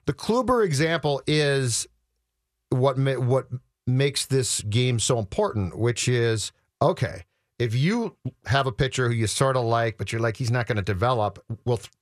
the Kluber example is what ma- what makes this game so important, which is okay. If you have a pitcher who you sort of like, but you're like, he's not going to develop, we'll th-